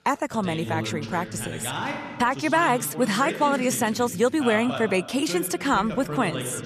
ethical manufacturing practices. Pack your bags with high-quality essentials you'll be wearing for vacations to come with Quince.